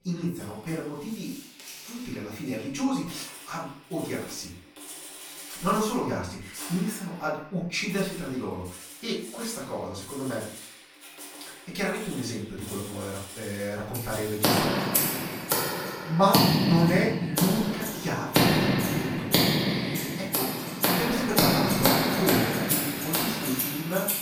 iniziano per motivi futili alla fine religiosi ad odiarsi. Ma non solo odiarsi, iniziano ad uccidersi tra di loro. E questa cosa, secondo me, è chiaramente un esempio di quello che vuole eh, raccontare il regista. Ma non è l'unica chiave di lettura. Eh, ecco, ne abbiamo sempre parlato, no? Come in moltissimi film,